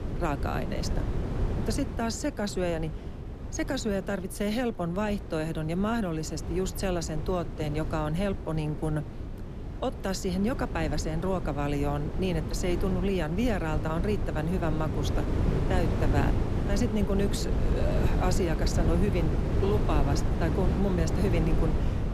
raaka-aineista. Mutta sitten taas sekasyöjä, niin sekasyöjä tarvitsee helpon vaihtoehdon ja mahdollisesti just sellaisen tuotteen, joka on helppo niin kuin ottaa siihen joka jokapäiväiseen ruokavalioon niin, että se ei tunnu liian vieraalta, on riittävän hyvän makusta täyttävää. Tai sitten niin kun yksi äh, asiakas sanoi hyvin lupaavasti, tai kun mun mielestä hyvin, niin kun,